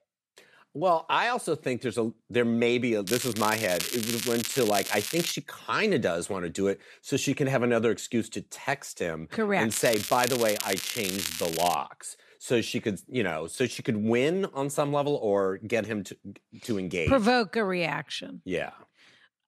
well, i also think there's a, there may be a, this was my head, it went to like, i think she kind of does want to do it, so she can have another excuse to text him, correct, and say, by the way, i changed the locks, so she could, you know, so she could win on some level or get him to to engage, provoke a reaction. yeah.